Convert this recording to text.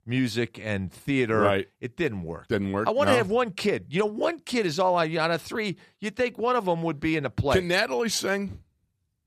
music and theater. Right. It didn't work. Didn't work. I want no. to have one kid. You know, one kid is all I. Out of three, you'd think one of them would be in a play. Can Natalie sing?